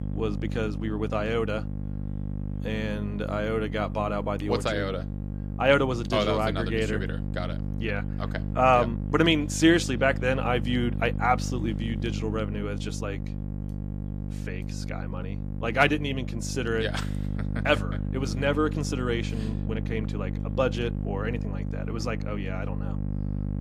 was because we were with iota and iota got bought out by the What's orchard What's iota iota was a digital oh, that was aggregator distributor. got it yeah okay um, yep. but i mean seriously back then i viewed i absolutely viewed digital revenue as just like fake sky money like i didn't even consider it yeah. ever it was never a consideration when it came to like a budget or anything like that it was like oh yeah i don't know